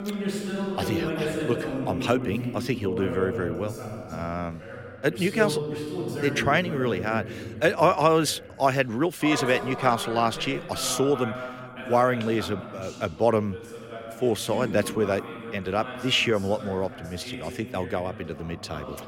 I think. Look, I'm hoping. I think he'll do very, very well um, at Newcastle. They're training really hard. I, I, I was. I had real fears about Newcastle last year. I saw them worryingly as a, a, a bottom four side. That's where they. Ended up this year, I'm a lot more optimistic. I think they'll go up into the mid-table.